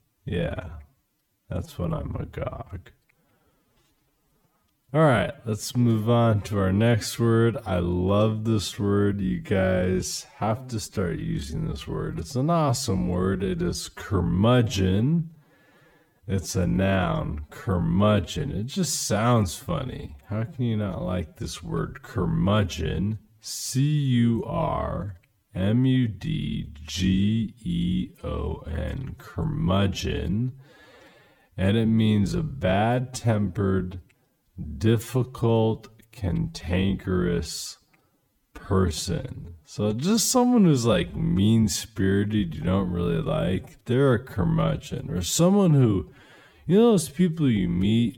Yeah, that's when I'm agog. All right, let's move on to our next word. I love this word. You guys have to start using this word. It's an awesome word. It is curmudgeon. It's a noun, curmudgeon. It just sounds funny. How can you not like this word, curmudgeon? C U R M U D G E O N, curmudgeon. And it means a bad tempered, difficult, cantankerous person. So just someone who's like mean spirited, you don't really like, they're a curmudgeon. Or someone who, you know, those people you meet,